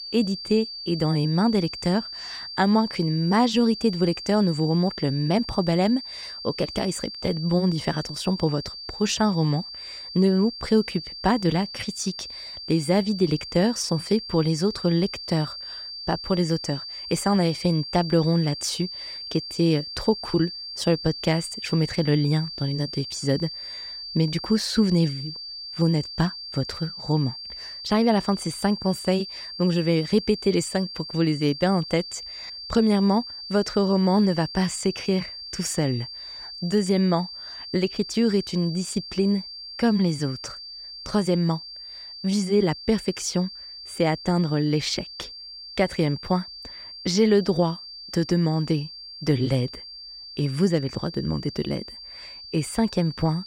édité et dans les mains des lecteurs, à moins qu'une majorité de vos lecteurs ne vous remonte le même problème, auquel cas il serait peut-être bon d'y faire attention pour votre prochain roman, ne vous préoccupez pas de la critique. Les avis des lecteurs sont faits pour les autres lecteurs, pas pour les auteurs. Et ça, on avait fait une table ronde là-dessus, qui était trop cool, sur le podcast. Je vous mettrai le lien dans les notes d'épisode. Mais du coup, souvenez-vous. Vous n'êtes pas votre roman. J'arrive à la fin de ces cinq conseils, donc je vais répéter les cinq pour que vous les ayez bien en tête. Premièrement, votre roman ne va pas s'écrire tout seul. Deuxièmement, l'écriture est une discipline comme les autres. Troisièmement, viser la perfection, c'est atteindre l'échec. Quatrième point, j'ai le droit de demander de l'aide. Et vous avez le droit de demander de l'aide. Et cinquième point,